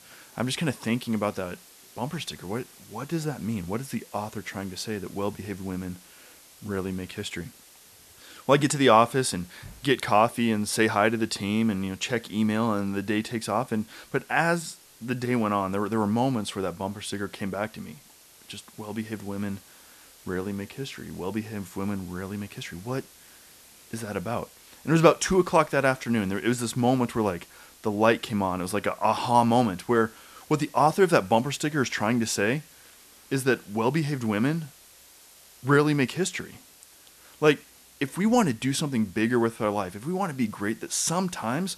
I'm just kind of thinking about that bumper sticker. What what does that mean? What is the author trying to say that well-behaved women rarely make history? Well, I get to the office and get coffee and say hi to the team, and you know check email, and the day takes off. And, but as the day went on there were there were moments where that bumper sticker came back to me just well behaved women rarely make history well behaved women rarely make history. What is that about and It was about two o'clock that afternoon there it was this moment where like the light came on it was like an aha moment where what the author of that bumper sticker is trying to say is that well behaved women rarely make history like if we want to do something bigger with our life, if we want to be great, that sometimes